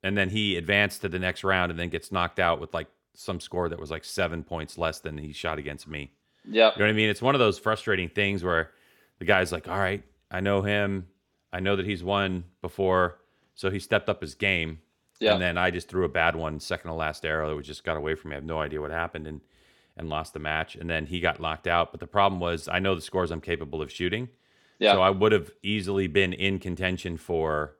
and then he advanced to the next round and then gets knocked out with like some score that was like seven points less than he shot against me. Yeah. You know what I mean? It's one of those frustrating things where the guy's like, All right, I know him. I know that he's won before. So he stepped up his game. Yeah. And then I just threw a bad one second to last arrow that was just got away from me. I have no idea what happened and and lost the match. And then he got knocked out. But the problem was I know the scores I'm capable of shooting. Yeah. So I would have easily been in contention for